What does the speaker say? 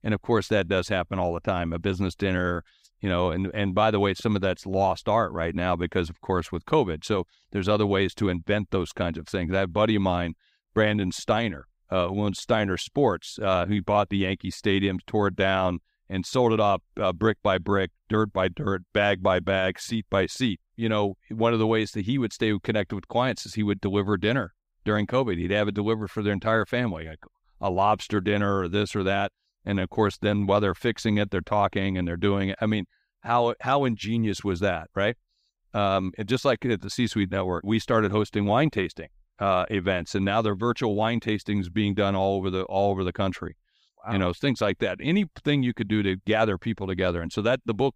and of course, that does happen all the time a business dinner, you know. And, and by the way, some of that's lost art right now because, of course, with COVID. So there's other ways to invent those kinds of things. That buddy of mine, Brandon Steiner, uh, who owns Steiner Sports, who uh, bought the Yankee Stadium, tore it down, and sold it up uh, brick by brick, dirt by dirt, bag by bag, seat by seat you know, one of the ways that he would stay connected with clients is he would deliver dinner during COVID. He'd have it delivered for their entire family, like a lobster dinner or this or that. And of course then while they're fixing it, they're talking and they're doing it. I mean, how how ingenious was that, right? Um, and just like at the C suite network, we started hosting wine tasting uh, events and now they're virtual wine tastings being done all over the all over the country. You know, things like that. Anything you could do to gather people together. And so that the book,